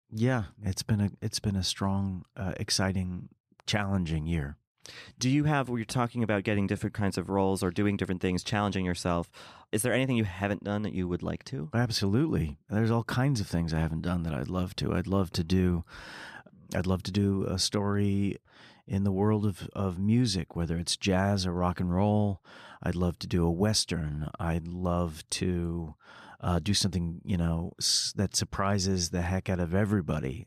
yeah mm-hmm. it's been a it's been a strong uh, exciting challenging year do you have where you're talking about getting different kinds of roles or doing different things challenging yourself is there anything you haven't done that you would like to absolutely there's all kinds of things I haven't done that I'd love to I'd love to do I'd love to do a story in the world of of music whether it's jazz or rock and roll I'd love to do a western I'd love to uh, do something you know that surprises the heck out of everybody